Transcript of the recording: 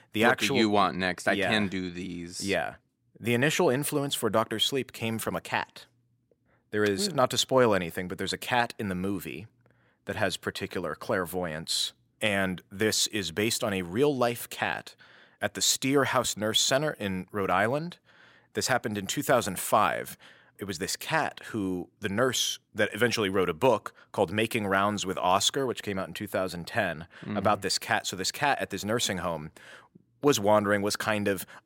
The what actual do you want next? Yeah. I can do these. Yeah. The initial influence for Dr. Sleep came from a cat. There is, not to spoil anything, but there's a cat in the movie that has particular clairvoyance. And this is based on a real life cat at the Steer House Nurse Center in Rhode Island. This happened in 2005. It was this cat who, the nurse that eventually wrote a book called Making Rounds with Oscar, which came out in 2010, mm-hmm. about this cat. So, this cat at this nursing home. Was wandering, was kind of